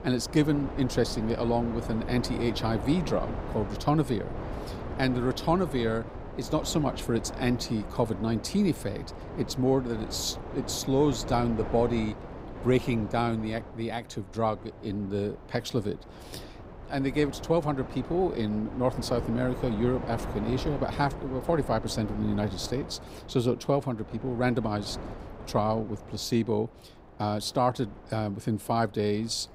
And it's given, interestingly, along with an anti HIV drug called Ritonavir. And the Ritonavir is not so much for its anti COVID 19 effect, it's more that it's, it slows down the body breaking down the the active drug in the Pexlovid. And they gave it to 1,200 people in North and South America, Europe, Africa, and Asia, about half, well, 45% of the United States. So it's so about 1,200 people, randomized trial with placebo. Uh, started uh, within five days,